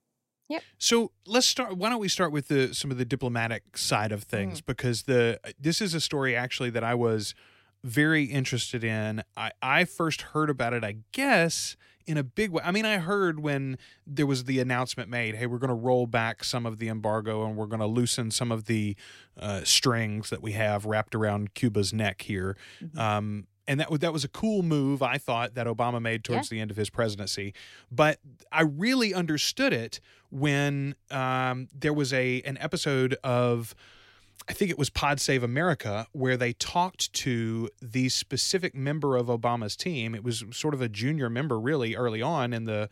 yeah so let's start why don't we start with the some of the diplomatic side of things mm. because the this is a story actually that i was very interested in. I, I first heard about it. I guess in a big way. I mean, I heard when there was the announcement made. Hey, we're going to roll back some of the embargo and we're going to loosen some of the uh, strings that we have wrapped around Cuba's neck here. Mm-hmm. Um, and that that was a cool move. I thought that Obama made towards yeah. the end of his presidency. But I really understood it when um, there was a an episode of. I think it was Pod Save America where they talked to the specific member of Obama's team. It was sort of a junior member really early on in the